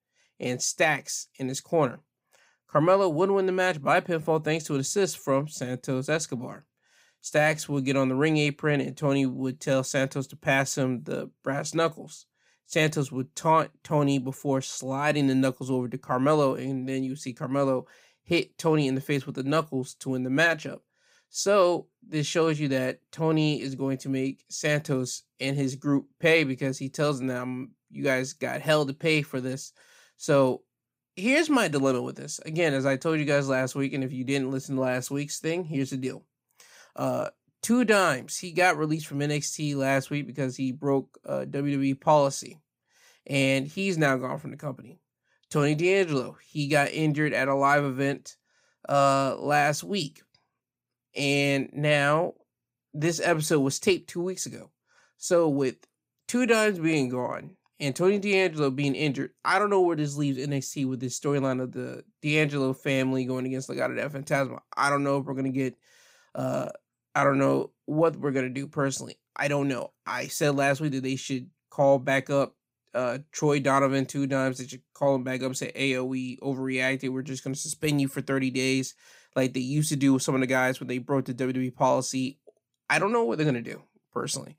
and stacks in this corner. Carmelo would win the match by pinfall thanks to an assist from Santos Escobar. Stax would get on the ring apron and Tony would tell Santos to pass him the brass knuckles. Santos would taunt Tony before sliding the knuckles over to Carmelo, and then you see Carmelo hit Tony in the face with the knuckles to win the matchup. So, this shows you that Tony is going to make Santos and his group pay because he tells them, You guys got hell to pay for this. So, Here's my dilemma with this. Again, as I told you guys last week, and if you didn't listen to last week's thing, here's the deal uh, Two Dimes, he got released from NXT last week because he broke uh, WWE policy. And he's now gone from the company. Tony D'Angelo, he got injured at a live event uh, last week. And now this episode was taped two weeks ago. So with Two Dimes being gone. Antonio D'Angelo being injured. I don't know where this leaves NXT with this storyline of the D'Angelo family going against the God of that Phantasma. I don't know if we're gonna get. Uh, I don't know what we're gonna do personally. I don't know. I said last week that they should call back up uh, Troy Donovan two times. That you call him back up. and Say AOE we overreacted. We're just gonna suspend you for thirty days, like they used to do with some of the guys when they broke the WWE policy. I don't know what they're gonna do personally.